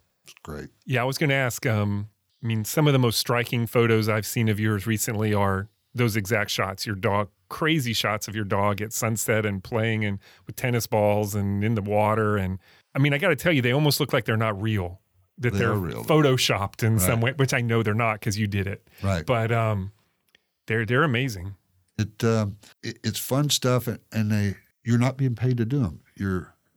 It's great, yeah. I was going to ask, um. I mean, some of the most striking photos I've seen of yours recently are those exact shots—your dog, crazy shots of your dog at sunset and playing and with tennis balls and in the water. And I mean, I got to tell you, they almost look like they're not real—that they they're, real, they're photoshopped in right. some way, which I know they're not because you did it. Right, but they're—they're um, they're amazing. It—it's um, it, fun stuff, and they—you're not being paid to do them. You're